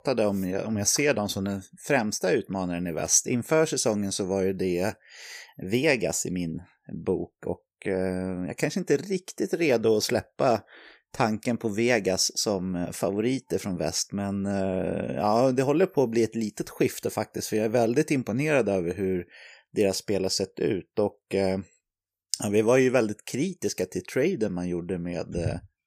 om, om jag ser dem som den främsta utmanaren i väst. Inför säsongen så var ju det Vegas i min bok. och Jag är kanske inte är riktigt redo att släppa tanken på Vegas som favoriter från väst, men ja, det håller på att bli ett litet skifte faktiskt. för Jag är väldigt imponerad över hur deras spel har sett ut och ja, vi var ju väldigt kritiska till traden man gjorde med